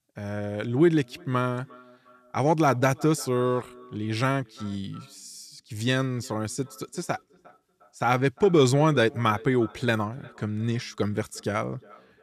euh, louer de l'équipement, avoir de la data sur les gens qui, qui viennent sur un site, tu sais, ça n'avait ça pas besoin d'être mappé au plein air comme niche ou comme vertical. Euh,